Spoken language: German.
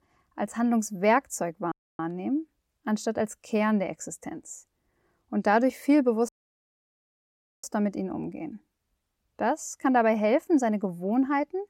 als Handlungswerkzeug wahrnehmen, anstatt als Kern der Existenz und dadurch viel bewusster mit ihnen umgehen. Das kann dabei helfen, seine Gewohnheiten